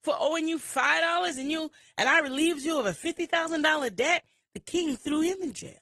for owing you five dollars and you and i relieved you of a $50000 debt the king threw him in